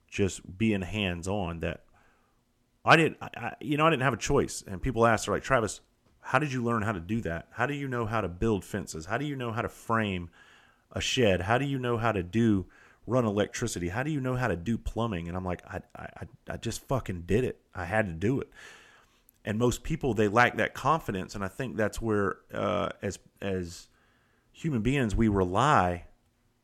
just being hands on that I didn't I, you know I didn't have a choice. And people ask, "Are like Travis?" How did you learn how to do that? How do you know how to build fences? How do you know how to frame a shed? How do you know how to do run electricity? How do you know how to do plumbing? And I'm like I I I just fucking did it. I had to do it. And most people they lack that confidence and I think that's where uh as as human beings we rely